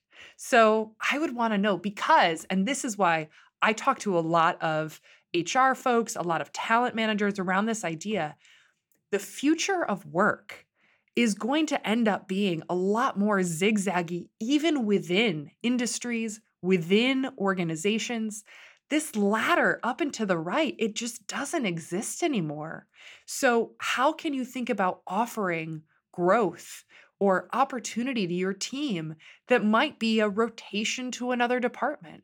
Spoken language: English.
So, I would wanna know because, and this is why I talk to a lot of HR folks, a lot of talent managers around this idea the future of work. Is going to end up being a lot more zigzaggy, even within industries, within organizations. This ladder up and to the right, it just doesn't exist anymore. So, how can you think about offering growth or opportunity to your team that might be a rotation to another